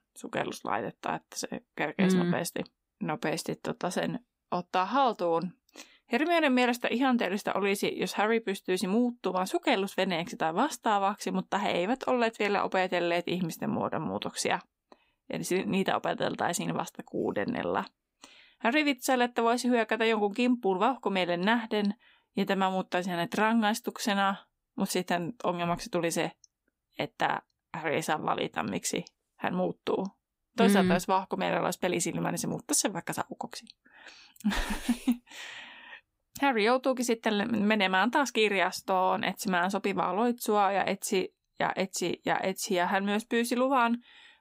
sukelluslaitetta, että se kerkeisi mm. nopeasti, nopeasti tota sen ottaa haltuun. Hermioiden mielestä ihanteellista olisi, jos Harry pystyisi muuttumaan sukellusveneeksi tai vastaavaksi, mutta he eivät olleet vielä opetelleet ihmisten muodonmuutoksia. Eli niitä opeteltaisiin vasta kuudennella. Harry vitsaili, että voisi hyökätä jonkun kimppuun vauhkomielen nähden, ja tämä muuttaisi hänet rangaistuksena, mutta sitten ongelmaksi tuli se, että Harry ei saa valita, miksi hän muuttuu. Toisaalta jos mm. vahko meillä olisi pelisilmä, niin se muuttaisi sen vaikka saukoksi. Harry joutuukin sitten menemään taas kirjastoon, etsimään sopivaa loitsua, ja etsi, ja etsi, ja etsi. Ja hän myös pyysi luvan